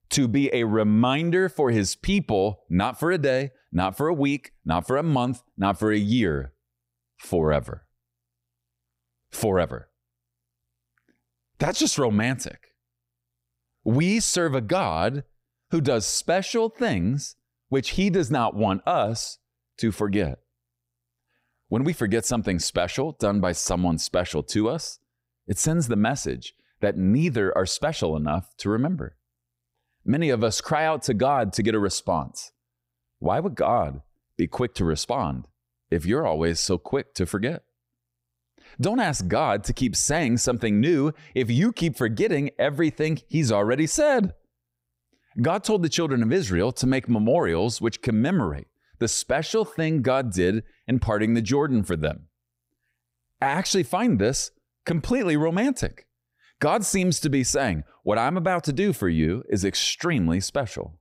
to be a reminder for His people, not for a day, not for a week, not for a month, not for a year, forever. Forever. That's just romantic. We serve a God who does special things which He does not want us to forget. When we forget something special done by someone special to us, it sends the message that neither are special enough to remember. Many of us cry out to God to get a response. Why would God be quick to respond if you're always so quick to forget? Don't ask God to keep saying something new if you keep forgetting everything He's already said. God told the children of Israel to make memorials which commemorate. The special thing God did in parting the Jordan for them. I actually find this completely romantic. God seems to be saying, What I'm about to do for you is extremely special